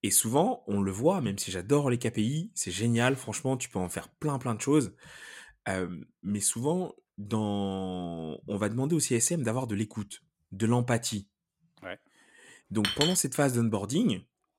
et souvent, on le voit, même si j'adore les KPI, c'est génial. Franchement, tu peux en faire plein, plein de choses. Euh, mais souvent, dans... on va demander au CSM d'avoir de l'écoute, de l'empathie. Ouais. Donc, pendant cette phase d'onboarding,